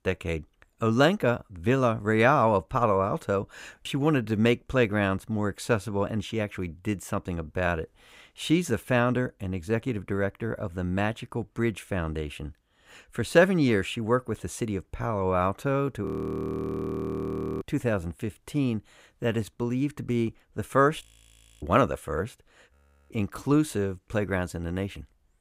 decade. olenka villarreal of palo alto she wanted to make playgrounds more accessible and she actually did something about it she's the founder and executive director of the magical bridge foundation. For seven years, she worked with the city of Palo Alto to thousand and fifteen that is believed to be the first one of the first, inclusive playgrounds in the nation.